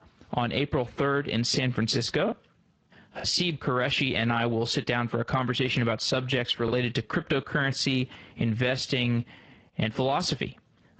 on April 3rd in San Francisco. Haseeb Qureshi and I will sit down for a conversation about subjects related to cryptocurrency, investing, and philosophy.